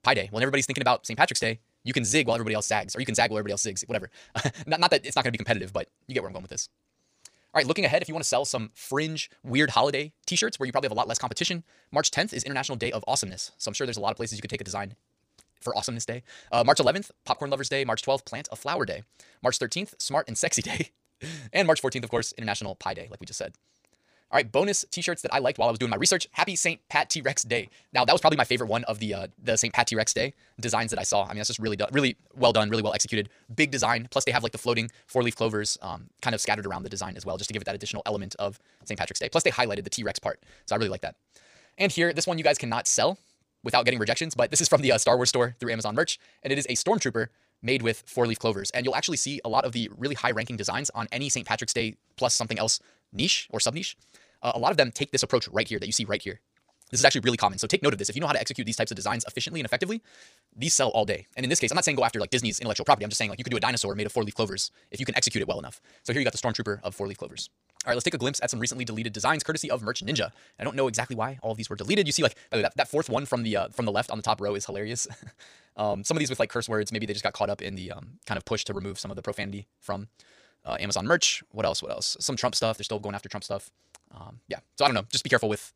Pi Day. Well, and everybody's thinking about St. Patrick's Day. You can zig while everybody else zags, or you can zag while everybody else zigs, whatever. Uh, not, not that it's not gonna be competitive, but you get where I'm going with this. All right, looking ahead, if you wanna sell some fringe, weird holiday t shirts where you probably have a lot less competition, March 10th is International Day of Awesomeness. So I'm sure there's a lot of places you could take a design for Awesomeness Day. Uh, March 11th, Popcorn Lover's Day. March 12th, Plant a Flower Day. March 13th, smart and sexy day. and March 14th, of course, International Pie Day, like we just said. All right, bonus t-shirts that I liked while I was doing my research. Happy St. Pat T-Rex Day. Now, that was probably my favorite one of the uh the St. Pat T-Rex Day designs that I saw. I mean, that's just really do- really well done, really well executed. Big design, plus they have like the floating four-leaf clovers um Kind of scattered around the design as well, just to give it that additional element of St. Patrick's Day. Plus, they highlighted the T Rex part. So I really like that. And here, this one you guys cannot sell without getting rejections, but this is from the uh, Star Wars store through Amazon merch. And it is a stormtrooper made with four leaf clovers. And you'll actually see a lot of the really high ranking designs on any St. Patrick's Day plus something else niche or sub niche. Uh, a lot of them take this approach right here that you see right here. This is actually really common. So take note of this. If you know how to execute these types of designs efficiently and effectively, these sell all day. And in this case, I'm not saying go after like Disney's intellectual property. I'm just saying, like, you could do a dinosaur made of four leaf clovers if you can execute it well enough. So here you got the stormtrooper of four leaf clovers. All right, let's take a glimpse at some recently deleted designs courtesy of Merch Ninja. I don't know exactly why all of these were deleted. You see, like by the way, that, that fourth one from the uh, from the left on the top row is hilarious. um, some of these with like curse words, maybe they just got caught up in the um, kind of push to remove some of the profanity from uh, Amazon merch. What else? What else? Some Trump stuff. They're still going after Trump stuff. Um, yeah. So I don't know. Just be careful with.